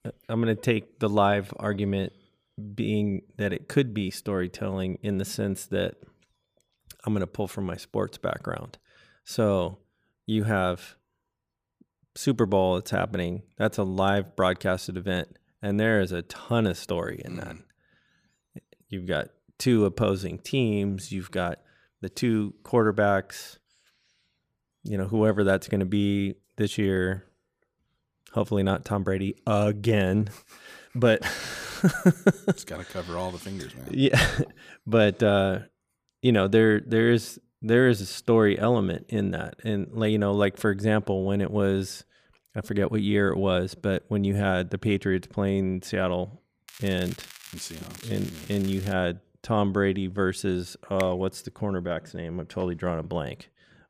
I'm gonna take the live argument being that it could be storytelling in the sense that I'm gonna pull from my sports background. So you have Super Bowl it's happening. That's a live broadcasted event and there is a ton of story in that. You've got two opposing teams, you've got the two quarterbacks, you know whoever that's going to be this year. Hopefully not Tom Brady again. But it's got to cover all the fingers, man. Yeah. But uh you know there there is there is a story element in that and you know like for example when it was i forget what year it was but when you had the patriots playing seattle and, and seahawks and, yeah. and you had tom brady versus uh, what's the cornerbacks name i have totally drawn a blank